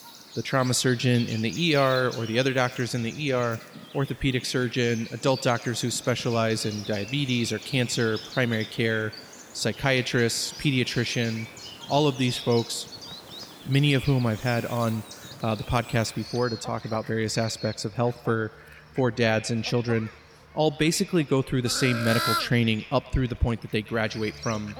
the trauma surgeon in the ER or the other doctors in the ER, orthopedic surgeon, adult doctors who specialize in diabetes or cancer, primary care, psychiatrists, pediatrician, all of these folks. Many of whom I've had on uh, the podcast before to talk about various aspects of health for for dads and children all basically go through the same medical training up through the point that they graduate from